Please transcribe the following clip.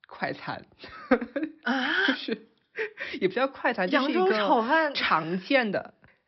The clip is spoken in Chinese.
快餐，啊，就是也不叫快餐，扬州炒饭、就是、常见的。